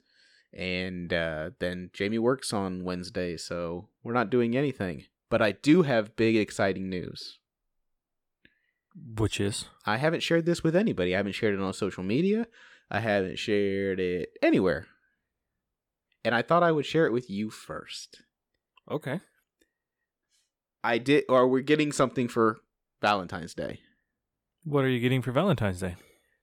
and uh, then jamie works on wednesday so we're not doing anything but i do have big exciting news which is i haven't shared this with anybody i haven't shared it on social media i haven't shared it anywhere and i thought i would share it with you first okay i did or we're getting something for valentine's day what are you getting for valentine's day